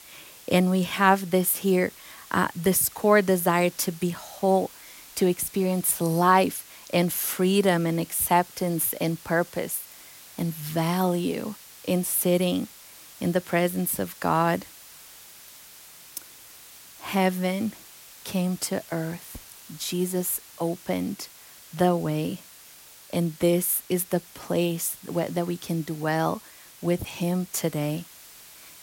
And we have this here, uh, this core desire to be whole. To experience life and freedom and acceptance and purpose and value in sitting in the presence of God. Heaven came to earth. Jesus opened the way. And this is the place where, that we can dwell with Him today.